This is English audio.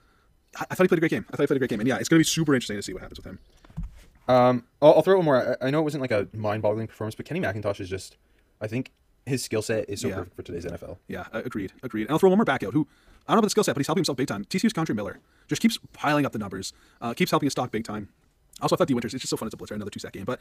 I, I thought he played a great game. I thought he played a great game. And yeah, it's going to be super interesting to see what happens with him. Um, I'll, I'll throw it one more. I, I know it wasn't like a mind boggling performance, but Kenny McIntosh is just, I think his skill set is so yeah. perfect for today's NFL. Yeah, uh, agreed. Agreed. And I'll throw one more back out who, I don't know about the skill set, but he's helping himself big time. TCU's Country Miller just keeps piling up the numbers, uh, keeps helping his stock big time. Also, I thought D. Winters. It's just so fun. It's a blitz, blitzer, another two sack game. But